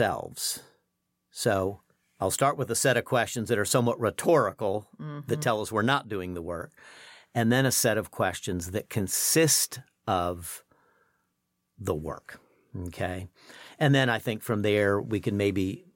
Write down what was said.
So I'll start with a set of questions that are somewhat rhetorical mm-hmm. that tell us we're not doing the work, and then a set of questions that consist of the work. Okay. And then I think from there we can maybe